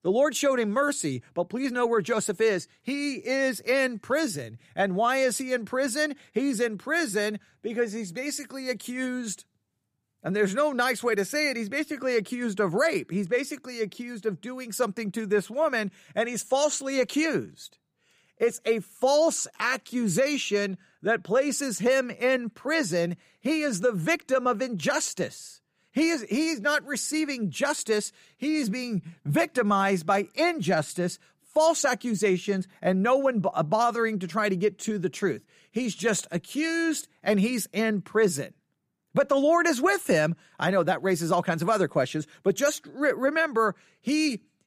The Lord showed him mercy, but please know where Joseph is. He is in prison. And why is he in prison? He's in prison because he's basically accused. And there's no nice way to say it. He's basically accused of rape. He's basically accused of doing something to this woman and he's falsely accused. It's a false accusation that places him in prison. He is the victim of injustice. He is, he's not receiving justice. He is being victimized by injustice, false accusations, and no one b- bothering to try to get to the truth. He's just accused and he's in prison but the lord is with him i know that raises all kinds of other questions but just re- remember he